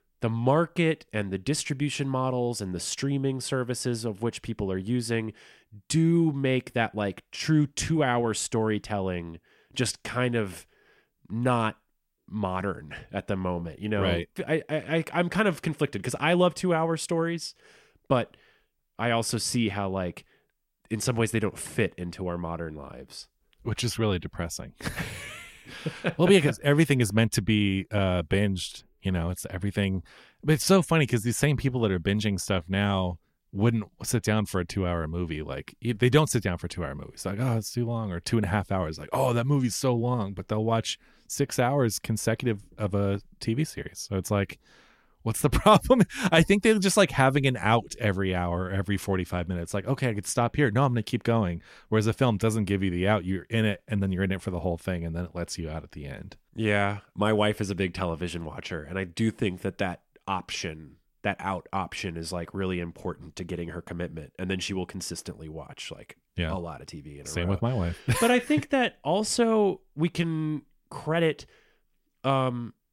The market and the distribution models and the streaming services of which people are using do make that like true two-hour storytelling just kind of not modern at the moment. You know, right. I, I I'm kind of conflicted because I love two-hour stories, but I also see how like in some ways they don't fit into our modern lives, which is really depressing. well, because everything is meant to be uh, binged. You know, it's everything. But it's so funny because these same people that are binging stuff now wouldn't sit down for a two hour movie. Like, they don't sit down for two hour movies. Like, oh, it's too long, or two and a half hours. Like, oh, that movie's so long. But they'll watch six hours consecutive of a TV series. So it's like, What's the problem? I think they're just like having an out every hour, every 45 minutes. Like, okay, I could stop here. No, I'm going to keep going. Whereas a film doesn't give you the out. You're in it and then you're in it for the whole thing and then it lets you out at the end. Yeah. My wife is a big television watcher. And I do think that that option, that out option, is like really important to getting her commitment. And then she will consistently watch like yeah. a lot of TV. In a Same row. with my wife. but I think that also we can credit um,